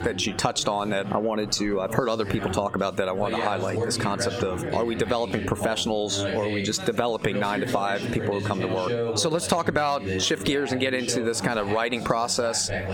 that she touched on that i wanted to i've heard other people talk about that i wanted to highlight this concept of are we developing professionals or are we just developing nine to five people who come to work so let's talk about shift gears and get into this kind of writing process